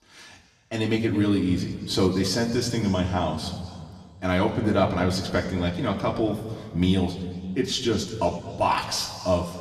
and they make it really easy. So they sent this thing to my house and i opened it up and i was expecting like you know a couple of meals it's just a box of